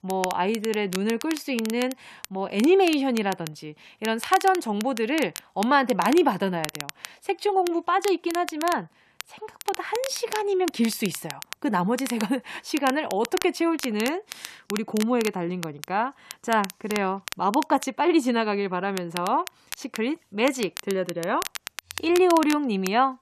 뭐, 아이들의 눈을 끌수 있는 뭐, 애니메이션이라든지, 이런 사전 정보들을 엄마한테 많이 받아놔야 돼요. 색중공부 빠져 있긴 하지만, 생각보다 한 시간이면 길수 있어요. 그 나머지 세간, 시간을 어떻게 채울지는 우리 고모에게 달린 거니까. 자, 그래요. 마법같이 빨리 지나가길 바라면서 시크릿 매직 들려드려요. 1256님이요.